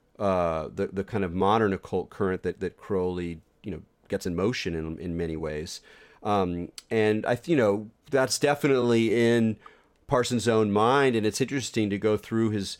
the the kind of modern occult current that that Crowley you know gets in motion in, in many ways, um and I you know that's definitely in Parsons own mind, and it's interesting to go through his